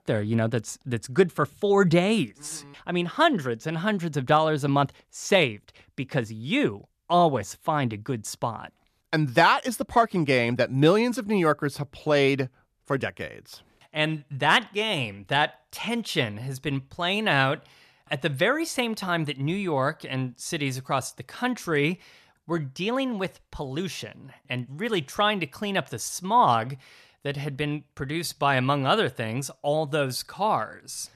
there, you know, that's, that's good for four days. Mm-hmm. I mean, hundreds and hundreds of dollars a month saved because you always find a good spot. And that is the parking game that millions of New Yorkers have played for decades. And that game, that tension, has been playing out at the very same time that New York and cities across the country were dealing with pollution and really trying to clean up the smog that had been produced by, among other things, all those cars.